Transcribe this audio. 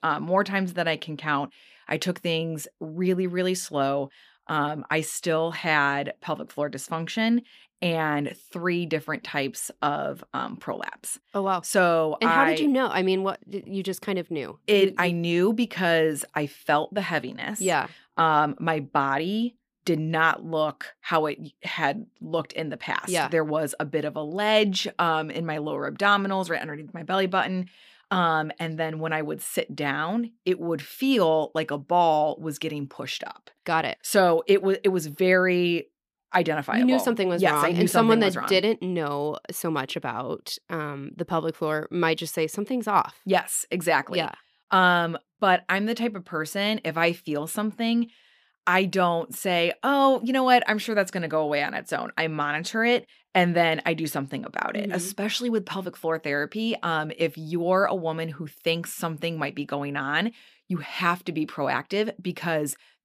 uh, more times than I can count. I took things really, really slow. Um, I still had pelvic floor dysfunction and three different types of um, prolapse. Oh wow! So and I, how did you know? I mean, what you just kind of knew? It. I knew because I felt the heaviness. Yeah. Um, my body. Did not look how it had looked in the past. Yeah. there was a bit of a ledge um, in my lower abdominals, right underneath my belly button. Um, and then when I would sit down, it would feel like a ball was getting pushed up. Got it. So it was it was very identifiable. You knew something was yes, wrong, and someone that didn't, didn't know so much about um, the public floor might just say something's off. Yes, exactly. Yeah. Um, but I'm the type of person if I feel something. I don't say, "Oh, you know what? I'm sure that's going to go away on its own." I monitor it and then I do something about it. Mm-hmm. Especially with pelvic floor therapy, um if you're a woman who thinks something might be going on, you have to be proactive because